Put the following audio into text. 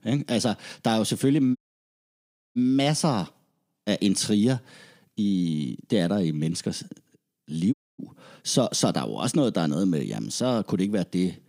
Ikke? Altså, der er jo selvfølgelig masser af intriger, i, det er der i menneskers liv. Så, så, der er jo også noget, der er noget med, jamen så kunne det ikke være det,